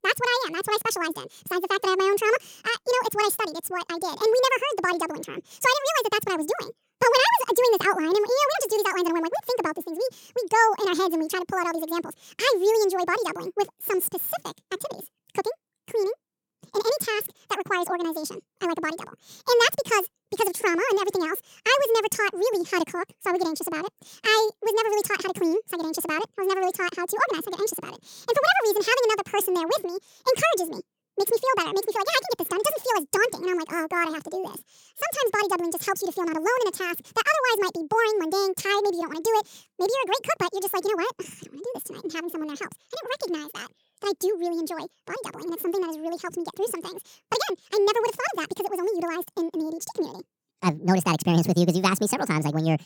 That's what I am. That's what I specialized in. Besides the fact that I have my own trauma, uh, you know, it's what I studied, it's what I did. And we never heard the body doubling term. So I didn't realize that that's what I was doing. But when I was doing this outline, and, you know, we don't just do these outlines on a whim, like we think about these things. We, we go in our heads and we try to pull out all these examples. I really enjoy body doubling with some specific activities, cooking. Cleaning, and any task that requires organization, I like a body double, and that's because because of trauma and everything else, I was never taught really how to cook, so I would get anxious about it. I was never really taught how to clean, so I get anxious about it. I was never really taught how to organize, so I get anxious about it, and for whatever reason, having another person there with me encourages me. Makes me feel better. It makes me feel like, yeah, I can get this done. It doesn't feel as daunting. And I'm like, oh God, I have to do this. Sometimes body doubling just helps you to feel not alone in a task that otherwise might be boring, mundane, tired. Maybe you don't want to do it. Maybe you're a great cook, but you're just like, you know what? Ugh, I don't want to do this tonight. And having someone there helps. I didn't recognize that, that I do really enjoy body doubling. And it's something that has really helped me get through some things but again i never would have thought of that because it was only utilized in, in the adhd community i've noticed that experience with you because you've asked me several times like when you're